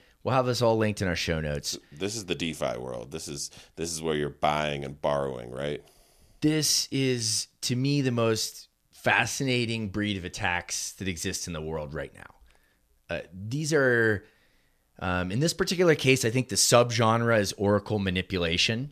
We'll have this all linked in our show notes. This is the DeFi world. This is this is where you're buying and borrowing, right? This is to me the most. Fascinating breed of attacks that exist in the world right now. Uh, these are, um, in this particular case, I think the subgenre is oracle manipulation,